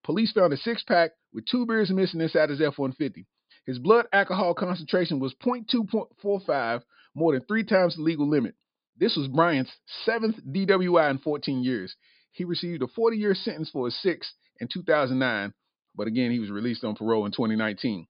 Police found a six-pack with two beers missing inside his F-150. His blood alcohol concentration was .2.45, more than three times the legal limit. This was Bryant's seventh DWI in 14 years. He received a 40-year sentence for his sixth in 2009, but again, he was released on parole in 2019.